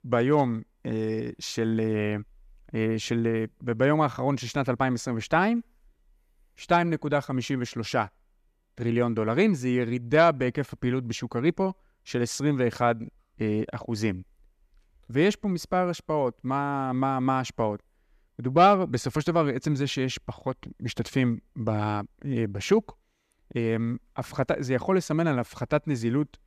ביום של... וביום האחרון של שנת 2022, 2.53 טריליון דולרים, זה ירידה בהיקף הפעילות בשוק הריפו של 21%. Eh, אחוזים. ויש פה מספר השפעות, מה ההשפעות? מדובר בסופו של דבר, בעצם זה שיש פחות משתתפים ב, בשוק, הם, הפחת, זה יכול לסמן על הפחתת נזילות